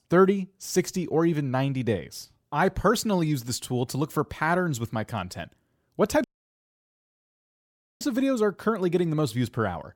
30, 60, or even 90 days. I personally use this tool to look for patterns with my content. What types of videos are currently getting the most views per hour?